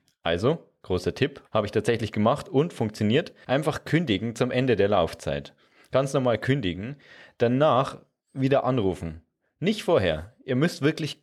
Also, großer Tipp, habe ich tatsächlich gemacht und funktioniert. Einfach kündigen zum Ende der Laufzeit. Ganz normal kündigen. Danach wieder anrufen. Nicht vorher. Ihr müsst wirklich